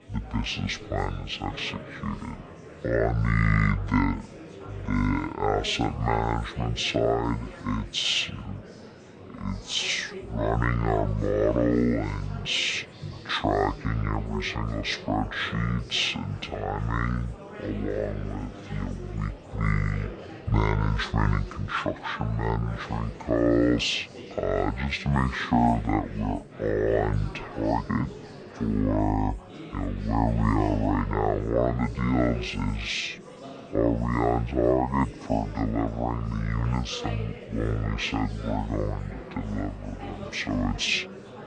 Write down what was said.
the business plan is executed on the the, the asset management side it's you know, it's running our model and tracking every single spreadsheets and timing along with the you know, weekly management and construction management calls uh, just to make sure that we're on target for you know where we are right now. One of the deals is are we on target for delivering the units than when we said we're going to deliver them. So it's